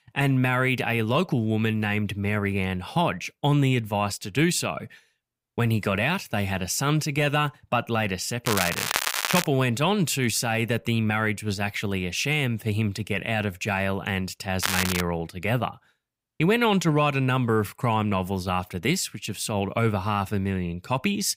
and married a local woman named Mary Ann Hodge on the advice to do so. When he got out, they had a son together, but later separated chopper went on to say that the marriage was actually a sham for him to get out of jail and tasmania altogether he went on to write a number of crime novels after this which have sold over half a million copies